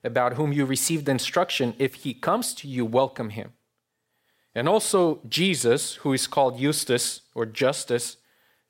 about whom you received instruction. If he comes to you, welcome him. And also Jesus, who is called Eustace or Justice,